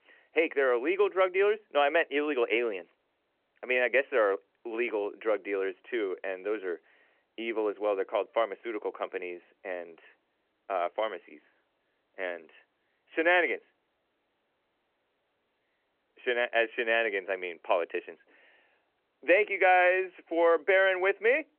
Hey, there are legal drug dealers? No, I meant illegal alien. I mean, I guess there are legal drug dealers too, and those are evil as well. They're called pharmaceutical companies and uh, pharmacies and shenanigans. Shena- as shenanigans, I mean politicians. Thank you guys for bearing with me